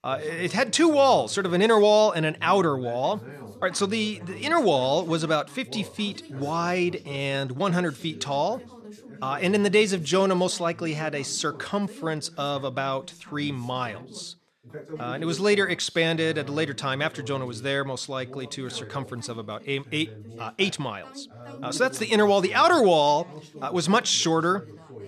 Uh, it had two walls, sort of an inner wall and an outer wall. All right, so the, the inner wall was about 50 feet wide and 100 feet tall. Uh, and in the days of Jonah, most likely had a circumference of about three miles. Uh, and it was later expanded at a later time after Jonah was there, most likely to a circumference of about eight, eight, uh, eight miles. Uh, so that's the inner wall. The outer wall uh, was much shorter,